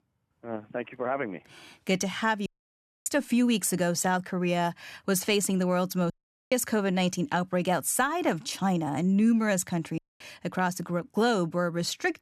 Uh, thank you for having me. Good to have you. just a few weeks ago, South Korea was facing the world's most serious COVID 19 outbreak outside of China, and numerous countries across the gro- globe were